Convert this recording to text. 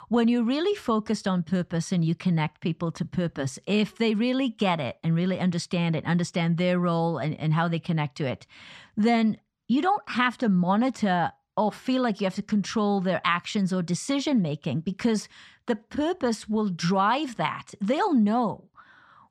When you're really focused on purpose and you connect people to purpose, if they really get it and really understand it, understand their role and, and how they connect to it, then you don't have to monitor or feel like you have to control their actions or decision making because the purpose will drive that. They'll know